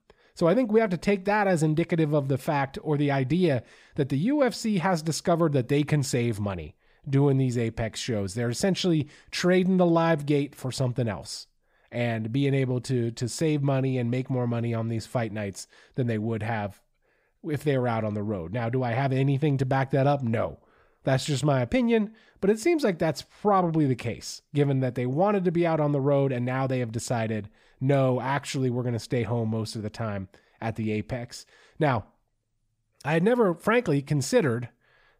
So I think we have to take that as indicative of the fact or the idea that the UFC has discovered that they can save money doing these apex shows. They're essentially trading the live gate for something else and being able to to save money and make more money on these fight nights than they would have if they were out on the road now do i have anything to back that up no that's just my opinion but it seems like that's probably the case given that they wanted to be out on the road and now they have decided no actually we're going to stay home most of the time at the apex now i had never frankly considered